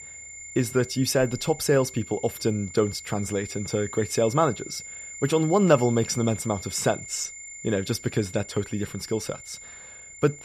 is that you said the top salespeople often don't translate into great sales managers which on one level makes an immense amount of sense you know just because they're totally different skill sets but